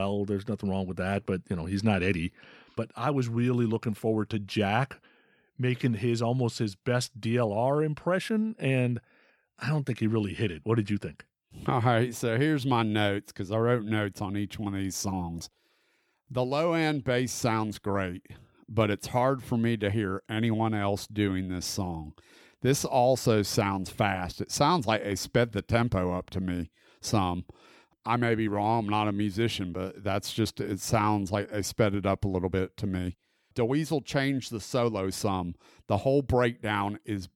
there's nothing wrong with that but you know he's not eddie but i was really looking forward to jack making his almost his best dlr impression and i don't think he really hit it what did you think all right so here's my notes because i wrote notes on each one of these songs the low end bass sounds great but it's hard for me to hear anyone else doing this song this also sounds fast it sounds like they sped the tempo up to me some. I may be wrong. I'm not a musician, but that's just, it sounds like they sped it up a little bit to me. De Weasel changed the solo some. The whole breakdown is